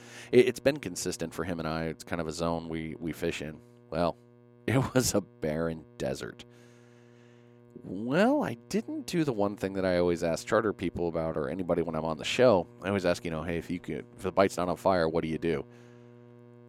it, it's been consistent for him and I. It's kind of a zone we we fish in. Well, it was a barren desert. Well, I didn't do the one thing that I always ask charter people about or anybody when I'm on the show. I always ask, you know, hey, if you could if the bite's not on fire, what do you do?